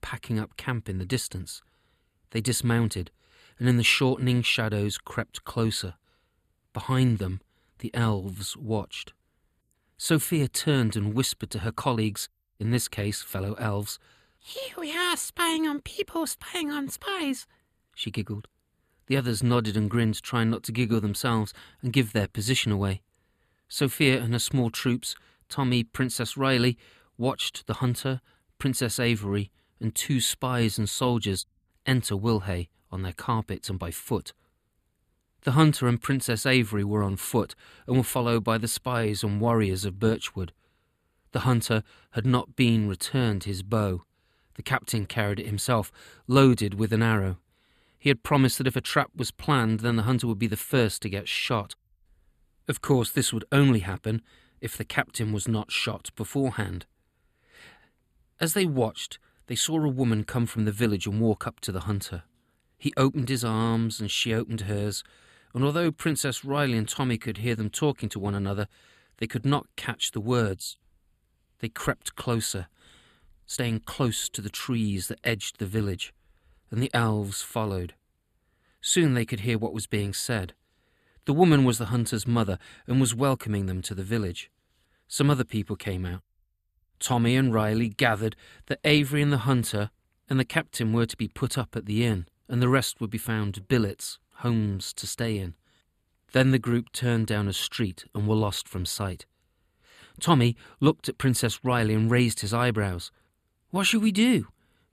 packing up camp in the distance. They dismounted, and in the shortening shadows, crept closer. Behind them, the elves watched. Sophia turned and whispered to her colleagues, in this case, fellow elves. Here we are, spying on people, spying on spies, she giggled. The others nodded and grinned, trying not to giggle themselves and give their position away. Sophia and her small troops, Tommy, Princess Riley, watched the hunter, Princess Avery, and two spies and soldiers enter Wilhay on their carpets and by foot. The hunter and Princess Avery were on foot and were followed by the spies and warriors of Birchwood. The hunter had not been returned his bow. The captain carried it himself, loaded with an arrow. He had promised that if a trap was planned, then the hunter would be the first to get shot. Of course, this would only happen if the captain was not shot beforehand. As they watched, they saw a woman come from the village and walk up to the hunter. He opened his arms and she opened hers, and although Princess Riley and Tommy could hear them talking to one another, they could not catch the words. They crept closer, staying close to the trees that edged the village, and the elves followed. Soon they could hear what was being said. The woman was the hunter's mother and was welcoming them to the village. Some other people came out. Tommy and Riley gathered that Avery and the hunter and the captain were to be put up at the inn, and the rest would be found billets, homes to stay in. Then the group turned down a street and were lost from sight. Tommy looked at Princess Riley and raised his eyebrows. What should we do?